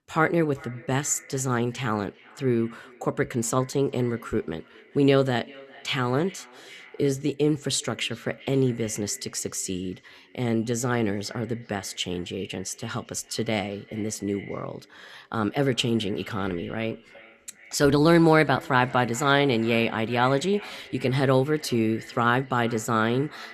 partner with the best design talent through corporate consulting and recruitment. We know that. Talent is the infrastructure for any business to succeed, and designers are the best change agents to help us today in this new world, um, ever-changing economy, right? So to learn more about Thrive by Design and Yay! Ideology, you can head over to